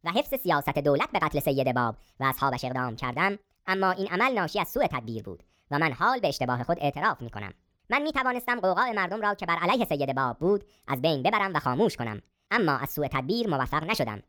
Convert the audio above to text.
و حفظ سیاست دولت به قتل سید باب و اصحابش اقدام کردم اما این عمل ناشی از سوء تدبیر بود و من حال به اشتباه خود اعتراف می کنم من می توانستم قوقاع مردم را که بر علیه سید باب بود از بین ببرم و خاموش کنم اما از سوء تدبیر موفق نشدم